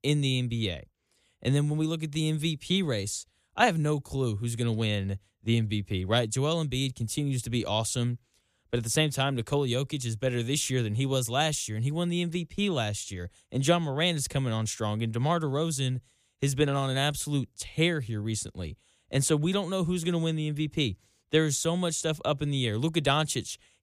in the NBA. And then when we look at the MVP race, I have no clue who's going to win the MVP, right? Joel Embiid continues to be awesome. But at the same time, Nicole Jokic is better this year than he was last year. And he won the MVP last year. And John Moran is coming on strong. And DeMar DeRozan is has been on an absolute tear here recently. And so we don't know who's going to win the MVP. There's so much stuff up in the air. Luka Doncic,